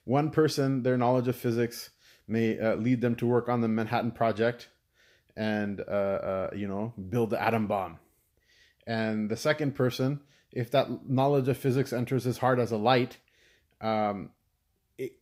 one person, their knowledge of physics may uh, lead them to work on the Manhattan Project, and uh, uh, you know, build the atom bomb, and the second person. If that knowledge of physics enters his heart as a light, um, it